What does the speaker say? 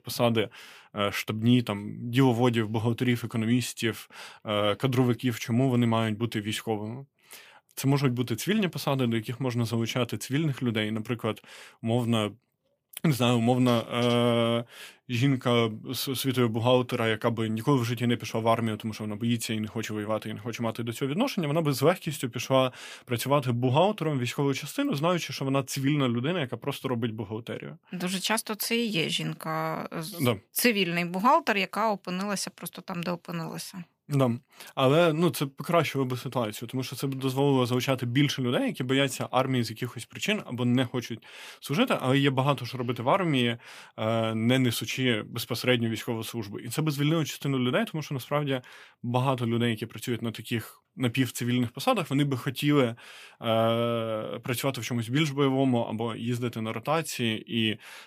посади штабні, там, діловодів, богатирів, економістів, кадровиків, чому вони мають бути військовими. Це можуть бути цивільні посади, до яких можна залучати цивільних людей, наприклад, мовно. Не знаю, умовна е-, жінка світового бухгалтера, яка би ніколи в житті не пішла в армію, тому що вона боїться і не хоче воювати, і не хоче мати до цього відношення. Вона би з легкістю пішла працювати бухгалтером військової частини, знаючи, що вона цивільна людина, яка просто робить бухгалтерію. Дуже часто це і є жінка. З- да. Цивільний бухгалтер, яка опинилася просто там, де опинилася. Там. Але ну, це покращило би ситуацію, тому що це б дозволило залучати більше людей, які бояться армії з якихось причин або не хочуть служити. Але є багато що робити в армії, не несучи безпосередньо військову службу. І це б звільнило частину людей, тому що насправді багато людей, які працюють на таких. На посадах, вони би хотіли е, працювати в чомусь більш бойовому, або їздити на ротації, і